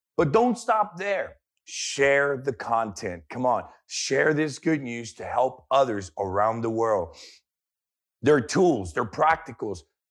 but don't stop there share the content come on share this good news to help others around the world they're tools they're practicals